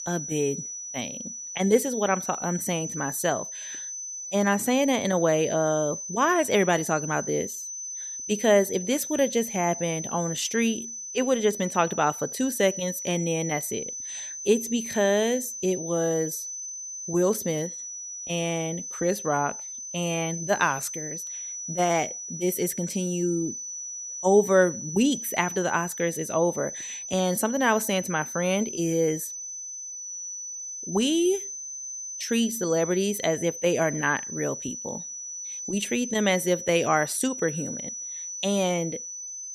a big thing? And this is what I'm, ta- I'm saying to myself. And I'm saying that in a way of why is everybody talking about this? Because if this would have just happened on the street, it would have just been talked about for two seconds, and then that's it. It's because it was Will Smith and chris rock and the oscars that this is continued over weeks after the oscars is over and something that i was saying to my friend is we treat celebrities as if they are not real people we treat them as if they are superhuman and